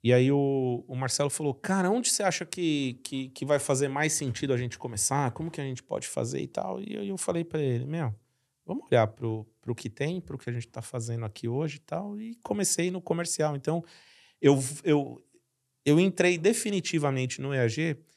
E aí o, o Marcelo falou: cara, onde você acha que, que que vai fazer mais sentido a gente começar? Como que a gente pode fazer e tal? E eu, eu falei para ele, meu, vamos olhar para o que tem, para que a gente tá fazendo aqui hoje e tal, e comecei no comercial. Então eu, eu, eu entrei definitivamente no EAG